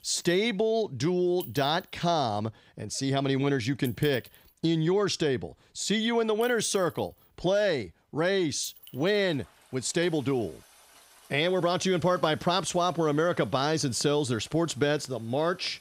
stableduel.com, and see how many winners you can pick in your stable. See you in the winner's circle. Play, race, win with Stable Duel. And we're brought to you in part by PropSwap, where America buys and sells their sports bets, the March.